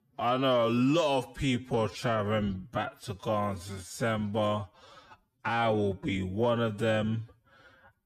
I know a lot of people are traveling back to Ghana in December. I will be one of them.